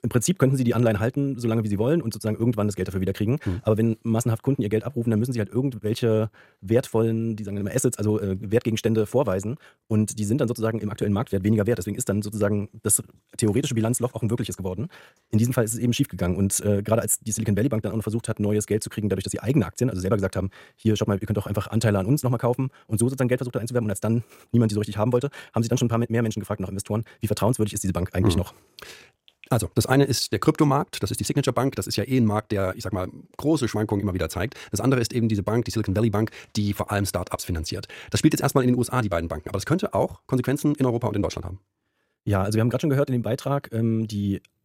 im Prinzip könnten sie die Anleihen halten, so lange wie sie wollen und sozusagen irgendwann das Geld dafür wieder kriegen. Mhm. Aber wenn massenhaft Kunden ihr Geld abrufen, dann müssen sie halt irgendwelche wertvollen, die sagen dann immer Assets, also Wertgegenstände vorweisen. Und die sind dann sozusagen im aktuellen Marktwert weniger wert. Deswegen ist dann sozusagen das theoretische Bilanzloch auch ein wirkliches geworden. In diesem Fall ist es eben schief gegangen und äh, gerade als die Silicon Valley Bank dann auch noch versucht hat, neues Geld zu kriegen, dadurch, dass sie eigene Aktien, also selber gesagt haben, hier schaut mal, ihr könnt doch einfach Anteile an uns nochmal kaufen und so sozusagen Geld versucht hat, einzuwerben und als dann niemand die so richtig haben wollte, haben sie dann schon ein paar mehr Menschen gefragt und auch Investoren, wie vertrauenswürdig ist diese Bank eigentlich mhm. noch? Also das eine ist der Kryptomarkt, das ist die Signature Bank, das ist ja eh ein Markt, der ich sag mal, große Schwankungen immer wieder zeigt. Das andere ist eben diese Bank, die Silicon Valley Bank, die vor allem Startups finanziert. Das spielt jetzt erstmal in den USA, die beiden Banken. Aber das könnte auch Konsequenzen in Europa und in Deutschland haben. Ja, also wir haben gerade schon gehört in dem Beitrag, die